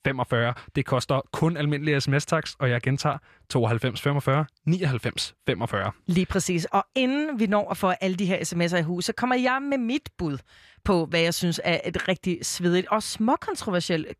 45. Det koster kun almindelig sms-tax, og jeg gentager 92,45. 99,45. Lige præcis. Og inden vi når at få alle de her sms'er i hus, så kommer jeg med mit bud på, hvad jeg synes er et rigtig svedigt og småkontroversielt